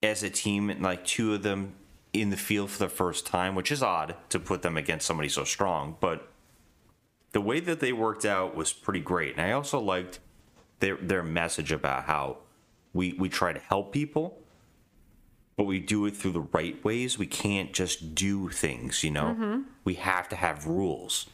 as a team and like two of them in the field for the first time, which is odd to put them against somebody so strong, but the way that they worked out was pretty great. And I also liked their their message about how we we try to help people, but we do it through the right ways. We can't just do things, you know. Mm-hmm. We have to have rules.